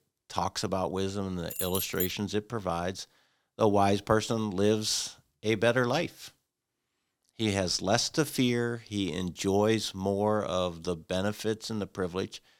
talks about wisdom and the illustrations it provides, the wise person lives a better life. He has less to fear, he enjoys more of the benefits and the privilege.